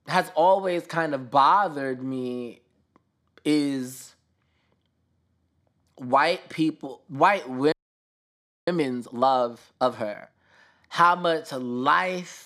has always kind of bothered me is white people, white women's love of her. How much life,